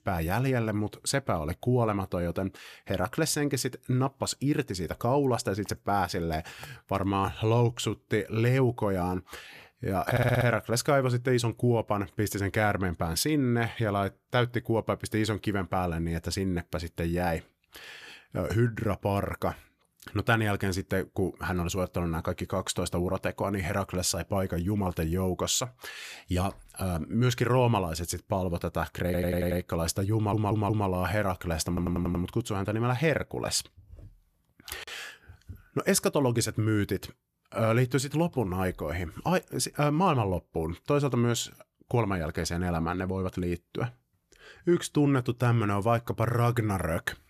pää jäljelle, mutta sepä oli kuolematon, joten Heraklesenkin sitten nappasi irti siitä kaulasta ja sitten se pää varmaan louksutti leukojaan. Ja Herakles kaivoi sitten ison kuopan, pisti sen käärmeenpään sinne ja lait, täytti kuopan ja pisti ison kiven päälle niin, että sinnepä sitten jäi ja hydraparka. No tämän jälkeen sitten, kun hän on suorittanut nämä kaikki 12 urotekoa, niin Herakles sai paikan jumalten joukossa. Ja äh, myöskin roomalaiset sitten tätä kreikkalaista jumalaa Heraklesta, mutta kutsui häntä nimellä Herkules. No eskatologiset myytit. Liittyy sitten lopun aikoihin, maailman loppuun. Toisaalta myös kuolemanjälkeiseen elämään ne voivat liittyä. Yksi tunnettu tämmöinen on vaikkapa Ragnarök,